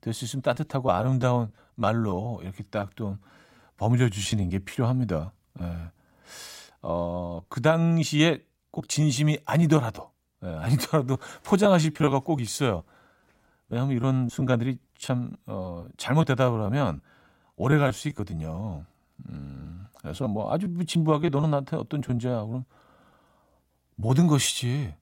될수 있으면 따뜻하고 아름다운 말로 이렇게 딱좀범무 주시는 게 필요합니다. 예. 어그 당시에 꼭 진심이 아니더라도, 예, 아니더라도 포장하실 필요가 꼭 있어요. 왜냐하면 이런 순간들이 참, 어, 잘못 대답을 하면 오래 갈수 있거든요. 음, 그래서 뭐 아주 진부하게 너는 나한테 어떤 존재 야 그럼 모든 것이지,